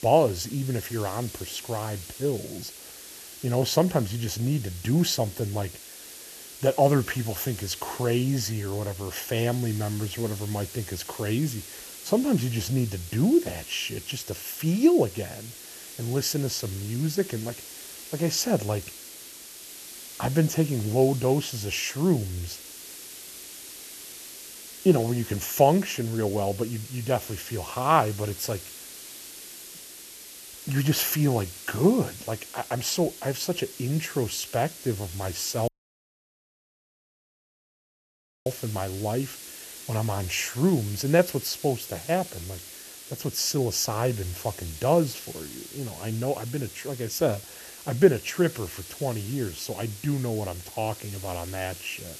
buzz, even if you're on prescribed pills. You know, sometimes you just need to do something like, that other people think is crazy or whatever family members or whatever might think is crazy sometimes you just need to do that shit just to feel again and listen to some music and like like i said like i've been taking low doses of shrooms you know where you can function real well but you you definitely feel high but it's like you just feel like good. Like, I, I'm so, I have such an introspective of myself and my life when I'm on shrooms. And that's what's supposed to happen. Like, that's what psilocybin fucking does for you. You know, I know I've been a, like I said, I've been a tripper for 20 years. So I do know what I'm talking about on that